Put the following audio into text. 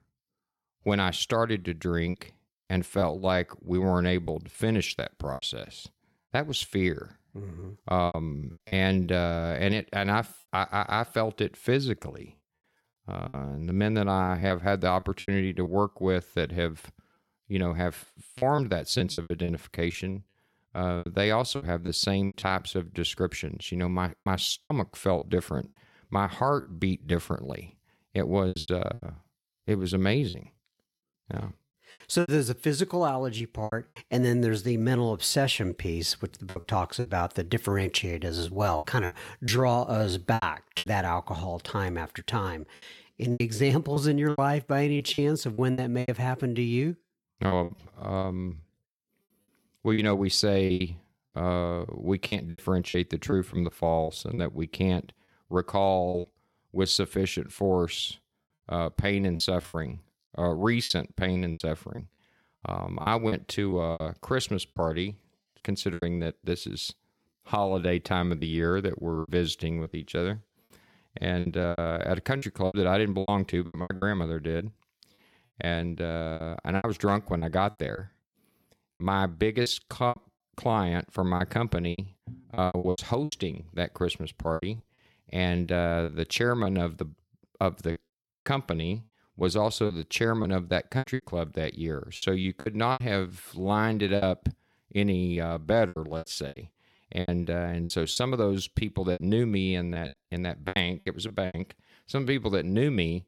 when I started to drink, and felt like we weren't able to finish that process. That was fear, mm-hmm. um, and uh, and it and I, f- I I felt it physically. Uh, and the men that I have had the opportunity to work with that have. You know, have formed that sense of identification. Uh, they also have the same types of descriptions. You know, my, my stomach felt different. My heart beat differently. It was, uh, it was amazing. Yeah. So there's a physical allergy part, and then there's the mental obsession piece, which the book talks about, the differentiators as well, kind of draw us back to that alcohol time after time. Any examples in your life, by any chance, of when that may have happened to you? Oh, um, well, you know, we say uh, we can't differentiate the true from the false and that we can't recall with sufficient force uh, pain and suffering, uh, recent pain and suffering. Um, I went to a Christmas party, considering that this is holiday time of the year that we're visiting with each other, and uh, at a country club that I didn't belong to, but my grandmother did and uh, and i was drunk when i got there my biggest comp- client for my company uh, was hosting that christmas party and uh, the chairman of the of the company was also the chairman of that country club that year so you could not have lined it up any uh, better let's say and uh, and so some of those people that knew me in that in that bank it was a bank some people that knew me